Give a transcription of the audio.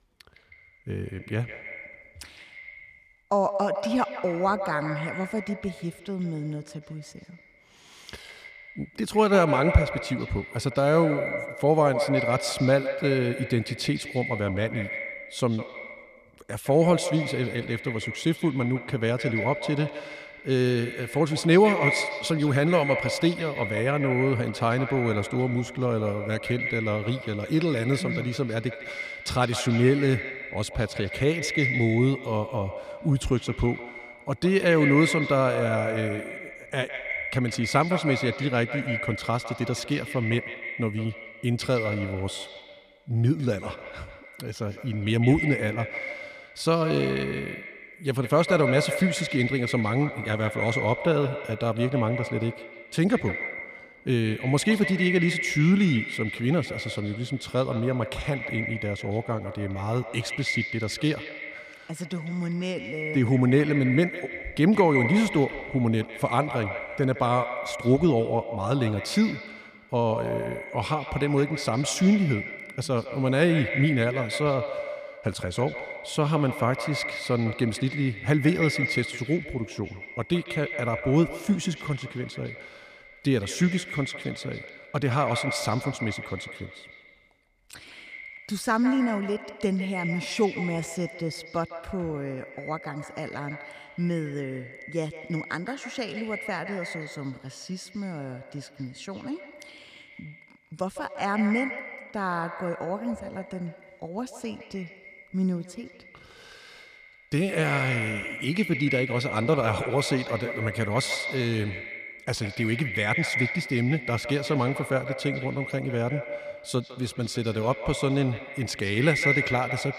Øh, ja. og, og de her overgange her, hvorfor er de behæftet med noget tabuiseret? Det tror jeg, der er mange perspektiver på. Altså, der er jo forvejen sådan et ret smalt øh, identitetsrum at være mand i, som er forholdsvis, alt efter hvor succesfuldt man nu kan være til at leve op til det, øh, forholdsvis snæver, som jo handler om at præstere og være noget, have en tegnebog, eller store muskler, eller være kendt, eller rig, eller et eller andet, som mm-hmm. der ligesom er det traditionelle, også patriarkalske måde at, at udtrykke sig på. Og det er jo noget, som der er... Øh, er kan man sige, samfundsmæssigt er direkte i kontrast til det, der sker for mænd, når vi indtræder i vores middelalder, altså i en mere moden alder, så øh, ja, for det første er der jo en masse fysiske ændringer, som mange, jeg i hvert fald også opdaget, at der er virkelig mange, der slet ikke tænker på. Øh, og måske fordi de ikke er lige så tydelige som kvinder, altså som jo ligesom træder mere markant ind i deres overgang, og det er meget eksplicit, det der sker. Altså det hormonelle. Det er hormonelle, men mænd gennemgår jo en lige så stor hormonel forandring, den er bare strukket over meget længere tid og, øh, og har på den måde ikke den samme synlighed. Altså når man er i min alder, så 50 år, så har man faktisk sådan gennemsnitligt halveret sin testosteronproduktion. Og det kan, er der både fysiske konsekvenser af, det er der psykiske konsekvenser af, og det har også en samfundsmæssig konsekvens. Du sammenligner jo lidt den her mission med at sætte spot på øh, overgangsalderen med, øh, ja, nogle andre sociale uretfærdigheder, såsom racisme og diskrimination, ikke? Hvorfor er mænd, der går i overgangsalderen, den oversete minoritet? Det er ikke, fordi der ikke også er andre, der er overset, og der, man kan jo også... Øh Altså, det er jo ikke verdens vigtigste emne. Der sker så mange forfærdelige ting rundt omkring i verden. Så hvis man sætter det op på sådan en, en skala, så er det klart, at så